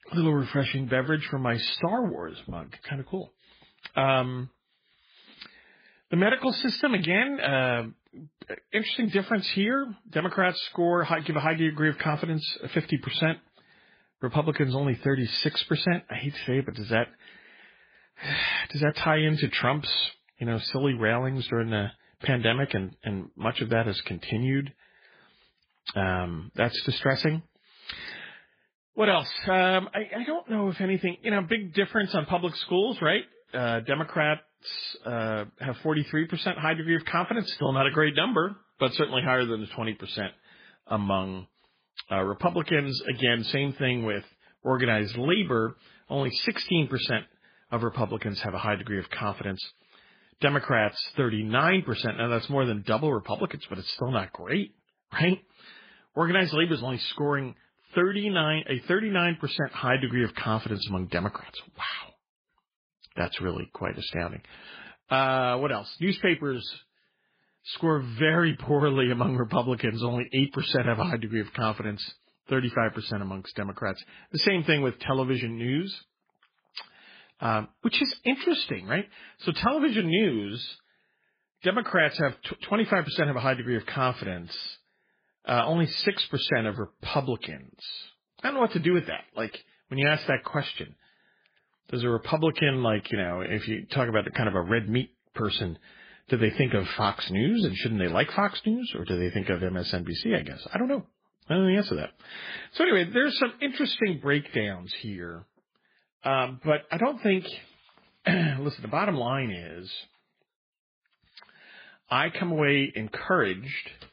a little refreshing beverage from my Star Wars mug. Kind of cool. Um, the medical system again. Uh, interesting difference here. Democrats score give a high degree of confidence, 50% Republicans, only 36%. I hate to say it, but does that, does that tie into Trump's, you know, silly railings during the pandemic and, and much of that has continued. Um, that's distressing. What else? Um, I, I don't know if anything, you know, big difference on public schools, right? Uh, Democrat, uh, have 43% high degree of confidence still not a great number but certainly higher than the 20% among uh, republicans again same thing with organized labor only 16% of republicans have a high degree of confidence democrats 39% now that's more than double republicans but it's still not great right organized labor is only scoring 39 a 39% high degree of confidence among democrats wow that's really quite astounding. Uh, what else? Newspapers score very poorly among Republicans. Only 8% have a high degree of confidence, 35% amongst Democrats. The same thing with television news, um, which is interesting, right? So, television news Democrats have tw- 25% have a high degree of confidence, uh, only 6% of Republicans. I don't know what to do with that. Like, when you ask that question, does a Republican, like, you know, if you talk about a kind of a red meat person, do they think of Fox News and shouldn't they like Fox News? Or do they think of MSNBC, I guess? I don't know. I don't know the answer to that. So anyway, there's some interesting breakdowns here. Um, but I don't think, listen, the bottom line is, I come away encouraged